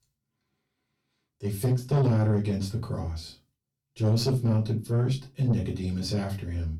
They fixed the ladder against the cross. Joseph mounted first and Nicodemus after him.